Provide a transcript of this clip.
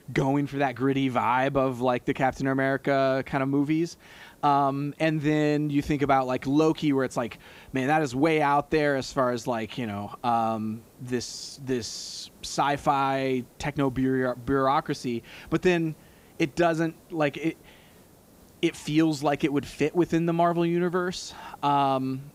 going for that gritty vibe of like the Captain America kind of movies. Um, and then you think about like Loki, where it's like, man, that is way out there as far as like, you know, um, this, this sci fi techno bureaucracy, but then it doesn't like it. It feels like it would fit within the Marvel universe, um,